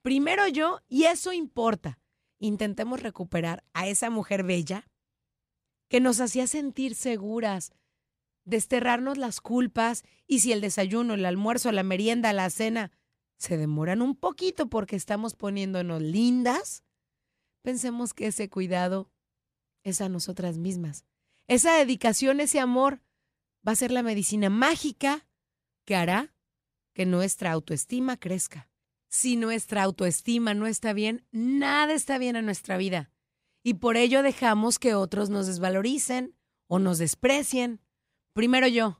Primero yo, y eso importa, intentemos recuperar a esa mujer bella que nos hacía sentir seguras, desterrarnos las culpas y si el desayuno, el almuerzo, la merienda, la cena, se demoran un poquito porque estamos poniéndonos lindas. Pensemos que ese cuidado es a nosotras mismas. Esa dedicación, ese amor va a ser la medicina mágica que hará que nuestra autoestima crezca. Si nuestra autoestima no está bien, nada está bien en nuestra vida. Y por ello dejamos que otros nos desvaloricen o nos desprecien. Primero yo.